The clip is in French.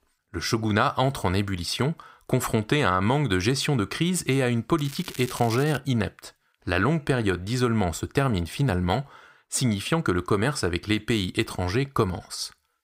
Le shogunat entre en ébullition, confronté à un manque de gestion de crise et à une politique étrangère inepte. La longue période d'isolement se termine finalement, signifiant que le commerce avec les pays étrangers commence.